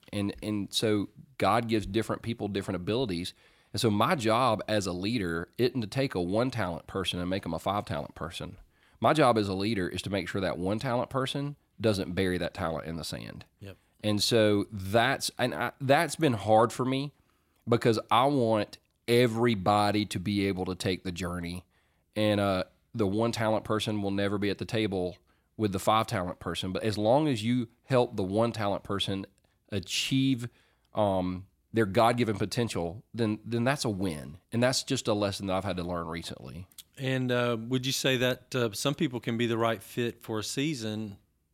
and and so God gives different people different abilities. And so my job as a leader isn't to take a one talent person and make them a five talent person. My job as a leader is to make sure that one talent person doesn't bury that talent in the sand. Yep. And so that's and I, that's been hard for me because I want everybody to be able to take the journey. And uh the one talent person will never be at the table. With the five talent person, but as long as you help the one talent person achieve um, their God given potential, then then that's a win, and that's just a lesson that I've had to learn recently. And uh, would you say that uh, some people can be the right fit for a season,